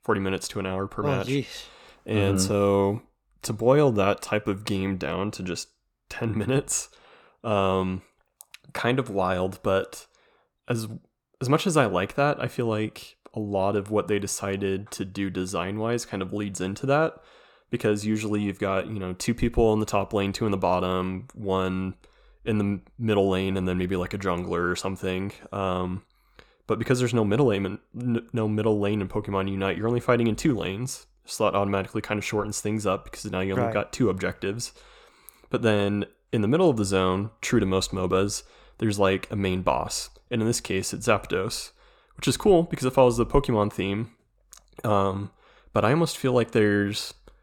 Forty minutes to an hour per oh, match. Geez. And mm-hmm. so to boil that type of game down to just ten minutes. Um, kind of wild, but as as much as I like that, I feel like a lot of what they decided to do design wise kind of leads into that, because usually you've got you know two people in the top lane, two in the bottom, one in the middle lane, and then maybe like a jungler or something. Um, but because there's no middle lane and no middle lane in Pokemon Unite, you're only fighting in two lanes. Slot automatically kind of shortens things up because now you only right. got two objectives, but then. In the middle of the zone, true to most MOBAs, there's like a main boss. And in this case, it's Zapdos, which is cool because it follows the Pokemon theme. Um, but I almost feel like there's